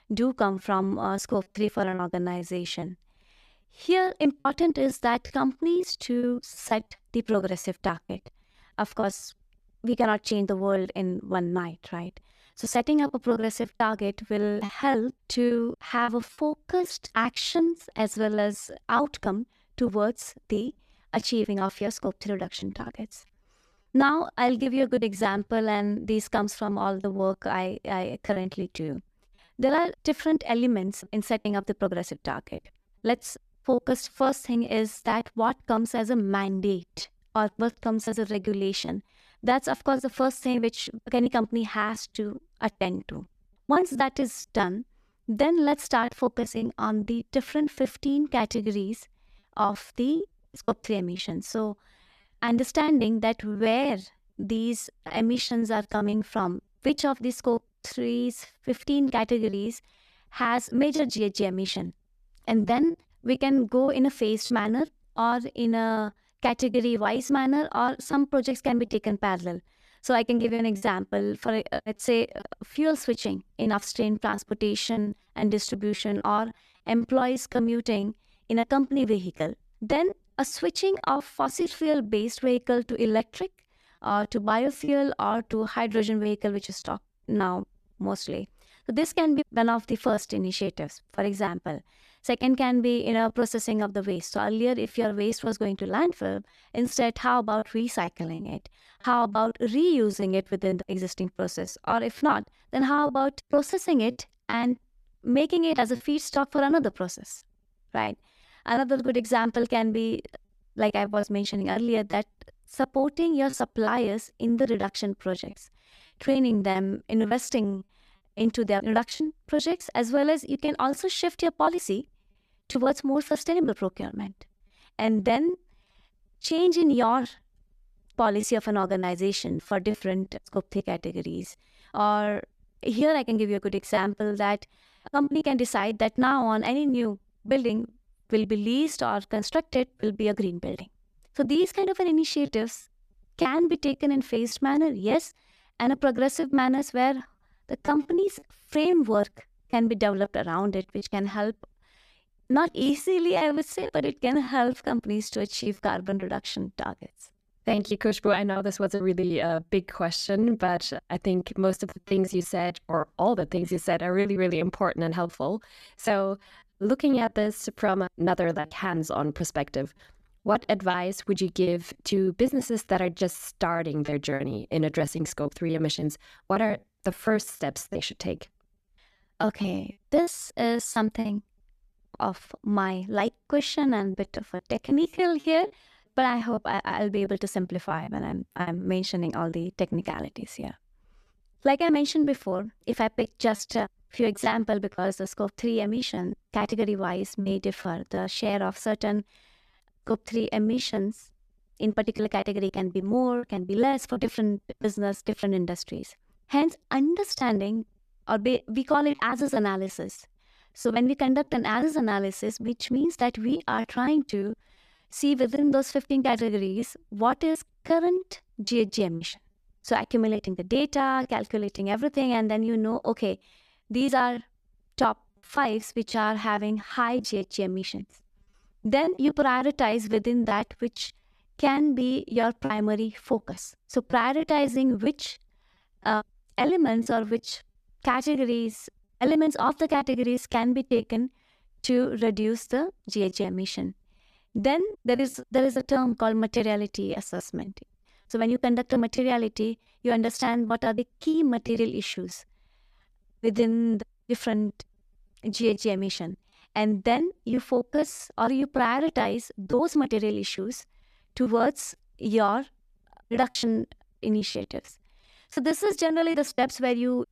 do come from uh, scope three for an organization. Here, important is that companies to set the progressive target. Of course, we cannot change the world in one night, right? So, setting up a progressive target will help to have a focused actions as well as outcome towards the achieving of your scope to reduction targets. Now, I'll give you a good example and this comes from all the work I, I currently do. There are different elements in setting up the progressive target. Let's focused first thing is that what comes as a mandate or what comes as a regulation that's of course the first thing which any company has to attend to once that is done then let's start focusing on the different 15 categories of the scope 3 emissions so understanding that where these emissions are coming from which of the scope 3's 15 categories has major GHG emission and then we can go in a phased manner or in a category wise manner or some projects can be taken parallel so i can give you an example for uh, let's say uh, fuel switching in upstream transportation and distribution or employees commuting in a company vehicle then a switching of fossil fuel based vehicle to electric or to biofuel or to hydrogen vehicle which is talk now mostly this can be one of the first initiatives, for example. Second can be you know processing of the waste. So earlier if your waste was going to landfill, instead how about recycling it? How about reusing it within the existing process? Or if not, then how about processing it and making it as a feedstock for another process? Right? Another good example can be, like I was mentioning earlier, that supporting your suppliers in the reduction projects, training them, investing into their production projects, as well as you can also shift your policy towards more sustainable procurement, and then change in your policy of an organization for different scope the categories. Or here, I can give you a good example that a company can decide that now on any new building will be leased or constructed will be a green building. So these kind of an initiatives can be taken in phased manner, yes, and a progressive manners where the company's framework can be developed around it, which can help—not easily, I would say—but it can help companies to achieve carbon reduction targets. Thank you, Kushbu. I know this was a really uh, big question, but I think most of the things you said, or all the things you said, are really, really important and helpful. So, looking at this from another, like hands-on perspective, what advice would you give to businesses that are just starting their journey in addressing scope three emissions? What are the first steps they should take. Okay. This is something of my like question and bit of a technical here, but I hope I, I'll be able to simplify when I'm, I'm mentioning all the technicalities here. Like I mentioned before, if I pick just a few example, because the scope three emission category wise may differ the share of certain scope three emissions in particular category can be more, can be less for different business, different industries. Hence, understanding, or be, we call it as is analysis. So, when we conduct an as is analysis, which means that we are trying to see within those 15 categories what is current GHG emission. So, accumulating the data, calculating everything, and then you know, okay, these are top fives which are having high GHG emissions. Then you prioritize within that which can be your primary focus. So, prioritizing which. Uh, elements or which categories, elements of the categories can be taken to reduce the GHG emission. Then there is there is a term called materiality assessment. So when you conduct a materiality, you understand what are the key material issues within the different GHG emission. And then you focus or you prioritize those material issues towards your reduction initiatives. So this is generally the steps where you